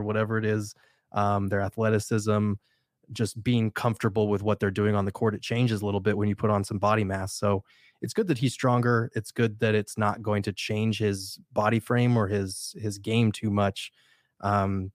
whatever it is, um, their athleticism just being comfortable with what they're doing on the court it changes a little bit when you put on some body mass so it's good that he's stronger it's good that it's not going to change his body frame or his his game too much um